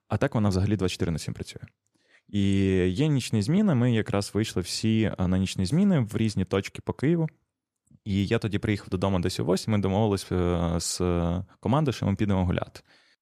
а так вона взагалі 24 на 7 працює. І є нічні зміни. Ми якраз вийшли всі на нічні зміни в різні точки по Києву. І я тоді приїхав додому десь о 8, Ми домовились з командою, що ми підемо